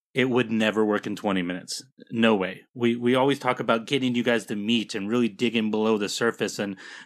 it would never work in 20 minutes no way we, we always talk about getting you guys to meet and really digging below the surface and